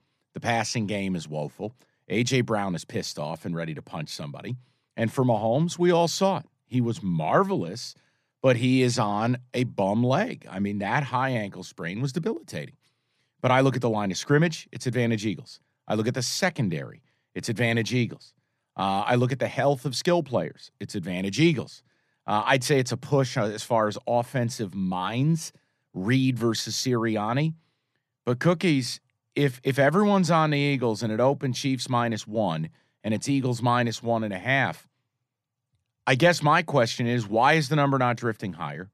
The passing game is woeful. AJ Brown is pissed off and ready to punch somebody. And for Mahomes, we all saw it. He was marvelous, but he is on a bum leg. I mean, that high ankle sprain was debilitating. But I look at the line of scrimmage; it's advantage Eagles. I look at the secondary; it's advantage Eagles. Uh, I look at the health of skill players. It's Advantage Eagles. Uh, I'd say it's a push as far as offensive minds Reed versus Sirianni. But cookies, if if everyone's on the Eagles and it opens Chiefs minus one and it's Eagles minus one and a half. I guess my question is why is the number not drifting higher?